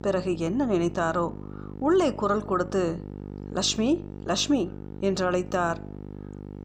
பிறகு என்ன நினைத்தாரோ உள்ளே குரல் கொடுத்து லக்ஷ்மி லக்ஷ்மி என்று அழைத்தார்